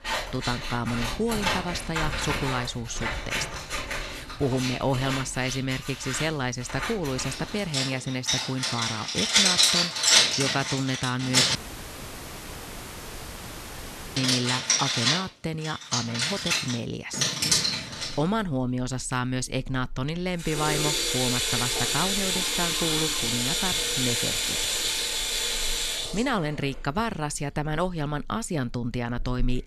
Tutankaamonin kuolintavasta ja sukulaisuussuhteista. Puhumme ohjelmassa esimerkiksi sellaisesta kuuluisasta perheenjäsenestä kuin Farao Eknaatton, joka tunnetaan myös nimillä Akenaatten ja Amenhotep neljäs. Oman huomiosassaan myös Eknaattonin lempivaimo, huomattavasta kauneudestaan kuulu kuningatar Nefertiti. Minä olen Riikka Varras ja tämän ohjelman asiantuntijana toimii